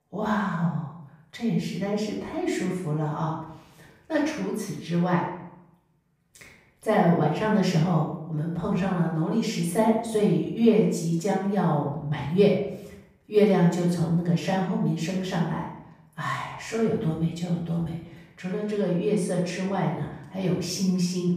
哇哦，这也实在是太舒服了啊！那除此之外，在晚上的时候，我们碰上了农历十三，所以月即将要满月，月亮就从那个山后面升上来。哎，说有多美就有多美。除了这个月色之外呢，还有星星